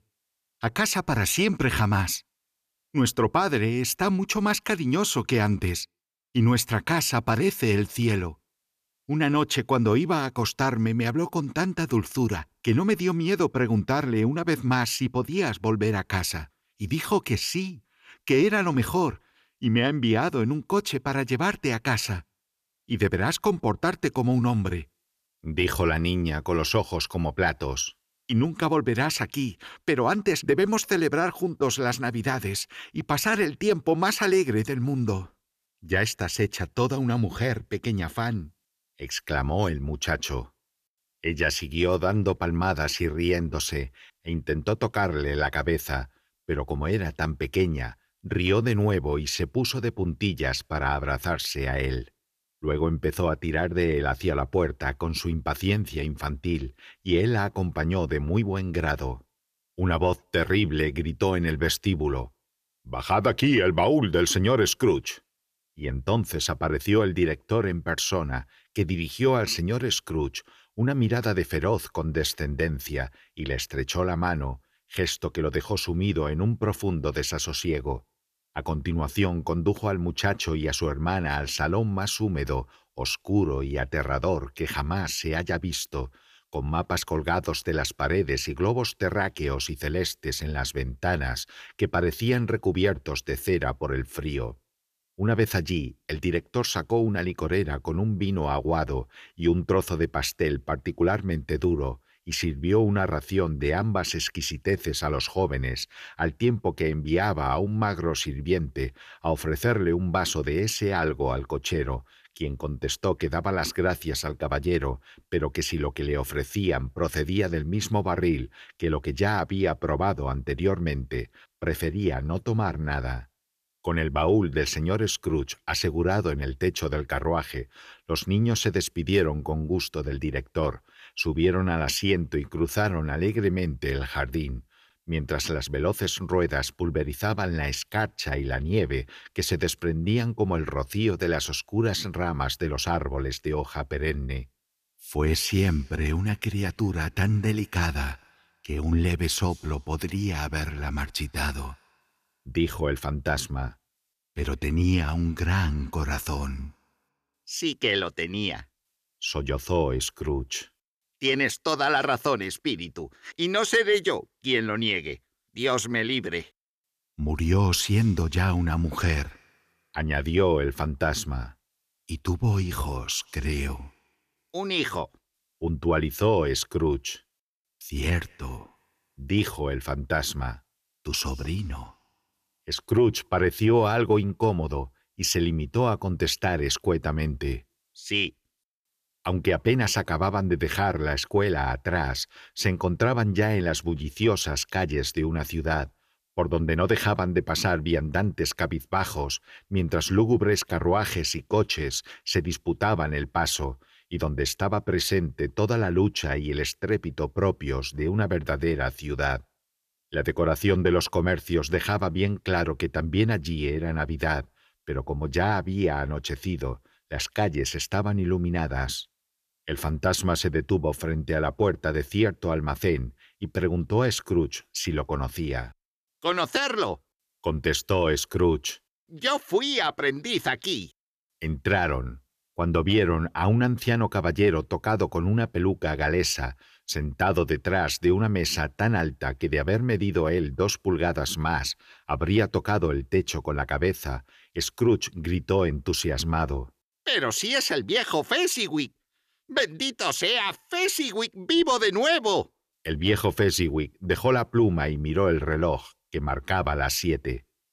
a casa para siempre jamás. Nuestro padre está mucho más cariñoso que antes, y nuestra casa parece el cielo. Una noche cuando iba a acostarme me habló con tanta dulzura que no me dio miedo preguntarle una vez más si podías volver a casa. Y dijo que sí, que era lo mejor, y me ha enviado en un coche para llevarte a casa. Y deberás comportarte como un hombre, dijo la niña con los ojos como platos. Y nunca volverás aquí, pero antes debemos celebrar juntos las Navidades y pasar el tiempo más alegre del mundo. Ya estás hecha toda una mujer, pequeña fan, exclamó el muchacho. Ella siguió dando palmadas y riéndose e intentó tocarle la cabeza pero como era tan pequeña, rió de nuevo y se puso de puntillas para abrazarse a él. Luego empezó a tirar de él hacia la puerta con su impaciencia infantil, y él la acompañó de muy buen grado. Una voz terrible gritó en el vestíbulo Bajad aquí el baúl del señor Scrooge. Y entonces apareció el director en persona, que dirigió al señor Scrooge una mirada de feroz condescendencia y le estrechó la mano, Gesto que lo dejó sumido en un profundo desasosiego. A continuación condujo al muchacho y a su hermana al salón más húmedo, oscuro y aterrador que jamás se haya visto, con mapas colgados de las paredes y globos terráqueos y celestes en las ventanas que parecían recubiertos de cera por el frío. Una vez allí, el director sacó una licorera con un vino aguado y un trozo de pastel particularmente duro y sirvió una ración de ambas exquisiteces a los jóvenes, al tiempo que enviaba a un magro sirviente a ofrecerle un vaso de ese algo al cochero, quien contestó que daba las gracias al caballero, pero que si lo que le ofrecían procedía del mismo barril que lo que ya había probado anteriormente, prefería no tomar nada. Con el baúl del señor Scrooge asegurado en el techo del carruaje, los niños se despidieron con gusto del director. Subieron al asiento y cruzaron alegremente el jardín, mientras las veloces ruedas pulverizaban la escarcha y la nieve que se desprendían como el rocío de las oscuras ramas de los árboles de hoja perenne. Fue siempre una criatura tan delicada que un leve soplo podría haberla marchitado, dijo el fantasma. Pero tenía un gran corazón. Sí que lo tenía, sollozó Scrooge. Tienes toda la razón, espíritu. Y no seré yo quien lo niegue. Dios me libre. Murió siendo ya una mujer, añadió el fantasma. Y tuvo hijos, creo. Un hijo, puntualizó Scrooge. Cierto, dijo el fantasma. Tu sobrino. Scrooge pareció algo incómodo y se limitó a contestar escuetamente. Sí. Aunque apenas acababan de dejar la escuela atrás, se encontraban ya en las bulliciosas calles de una ciudad, por donde no dejaban de pasar viandantes cabizbajos, mientras lúgubres carruajes y coches se disputaban el paso, y donde estaba presente toda la lucha y el estrépito propios de una verdadera ciudad. La decoración de los comercios dejaba bien claro que también allí era Navidad, pero como ya había anochecido, las calles estaban iluminadas el fantasma se detuvo frente a la puerta de cierto almacén y preguntó a scrooge si lo conocía conocerlo contestó scrooge yo fui aprendiz aquí entraron cuando vieron a un anciano caballero tocado con una peluca galesa sentado detrás de una mesa tan alta que de haber medido a él dos pulgadas más habría tocado el techo con la cabeza scrooge gritó entusiasmado pero si es el viejo -¡Bendito sea Fesigwick vivo de nuevo! El viejo Fesigwick dejó la pluma y miró el reloj que marcaba las siete.